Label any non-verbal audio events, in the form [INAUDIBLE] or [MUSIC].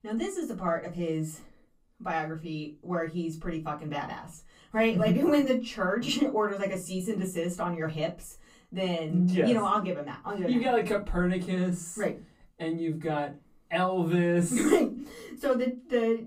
now this is a part of his biography where he's pretty fucking badass right [LAUGHS] like when the church orders like a cease and desist on your hips, then yes. you know I'll give him that I'll give him you've that. you've got like Copernicus right, and you've got. Elvis. Right. So the the